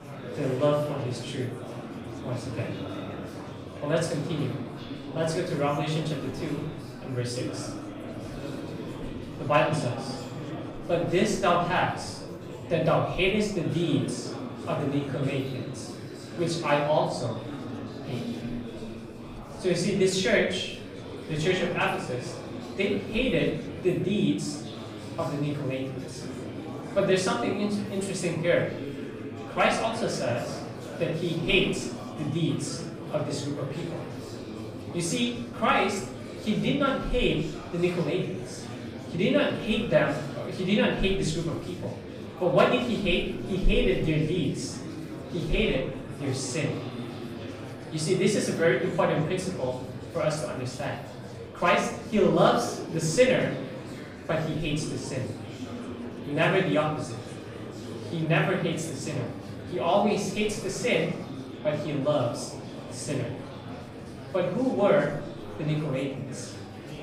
The love for his truth once again. But let's continue. Let's go to Revelation chapter 2 and verse 6. The Bible says, But this thou hast, that thou hatest the deeds of the Nicolaitans, which I also hate. So you see, this church, the church of Ephesus, they hated the deeds of the Nicolaitans. But there's something in- interesting here. Christ also says that he hates the deeds of this group of people. You see, Christ, he did not hate the Nicolaitans. He did not hate them, or he did not hate this group of people. But what did he hate? He hated their deeds. He hated their sin. You see, this is a very important principle for us to understand. Christ, he loves the sinner, but he hates the sin. Never the opposite. He never hates the sinner. He always hates the sin, but he loves the sinner. But who were the Nicolaitans?